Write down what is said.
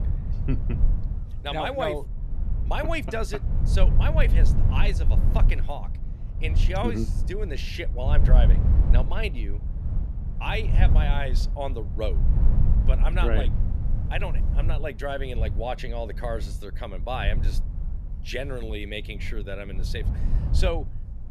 now, now my no. wife my wife does it so my wife has the eyes of a fucking hawk and she always mm-hmm. is doing this shit while i'm driving now mind you i have my eyes on the road but i'm not right. like I don't. I'm not like driving and like watching all the cars as they're coming by. I'm just generally making sure that I'm in the safe. So